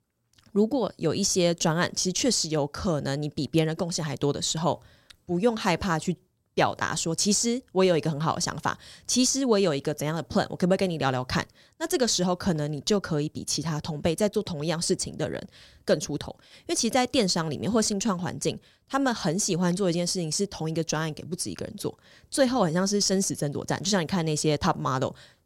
，如果有一些专案，其实确实有可能你比别人贡献还多的时候，不用害怕去。表达说，其实我有一个很好的想法，其实我有一个怎样的 plan，我可不可以跟你聊聊看？那这个时候，可能你就可以比其他同辈在做同样事情的人更出头，因为其实，在电商里面或新创环境，他们很喜欢做一件事情，是同一个专案给不止一个人做，最后很像是生死争夺战，就像你看那些 top